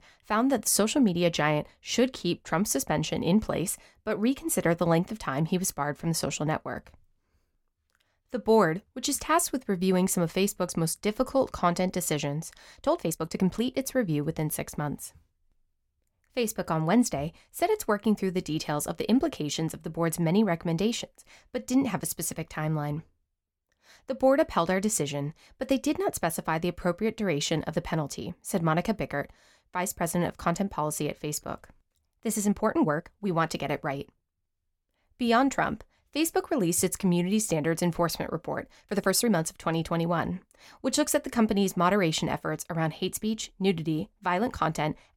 found that the social media giant should keep Trump's suspension in place but reconsider the length of time he was barred from the social network. The board, which is tasked with reviewing some of Facebook's most difficult content decisions, told Facebook to complete its review within 6 months. Facebook on Wednesday said it's working through the details of the implications of the board's many recommendations but didn't have a specific timeline. The board upheld our decision, but they did not specify the appropriate duration of the penalty, said Monica Bickert, vice president of content policy at Facebook. This is important work. We want to get it right. Beyond Trump, Facebook released its Community Standards Enforcement Report for the first three months of 2021, which looks at the company's moderation efforts around hate speech, nudity, violent content,